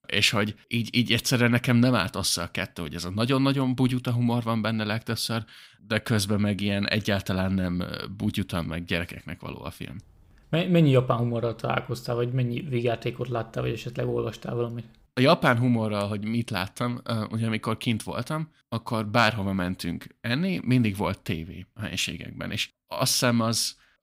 És hogy így, így egyszerre nekem nem állt assza a kettő, hogy ez a nagyon-nagyon bugyuta humor van benne legtöbbször, de közben meg ilyen egyáltalán nem bugyuta meg gyerekeknek való a film. Mennyi japán humorral találkoztál, vagy mennyi vigyátékot láttál, vagy esetleg olvastál valamit? A japán humorral, hogy mit láttam, ugye amikor kint voltam, akkor bárhova mentünk enni, mindig volt tévé a helyiségekben, és azt hiszem az,